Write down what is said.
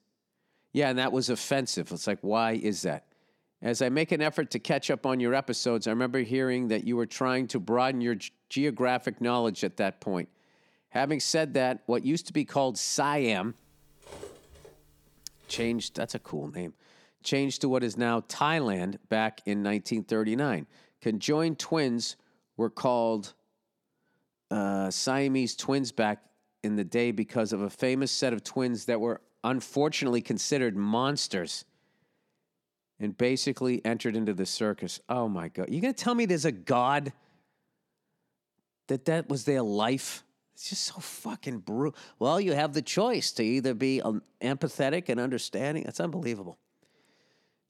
Yeah, and that was offensive. It's like, why is that? As I make an effort to catch up on your episodes, I remember hearing that you were trying to broaden your g- geographic knowledge at that point. Having said that, what used to be called Siam. Changed. That's a cool name. Changed to what is now Thailand back in 1939. Conjoined twins were called uh, Siamese twins back in the day because of a famous set of twins that were unfortunately considered monsters and basically entered into the circus. Oh my god! You gonna tell me there's a god that that was their life? It's just so fucking brutal. Well, you have the choice to either be un- empathetic and understanding. That's unbelievable.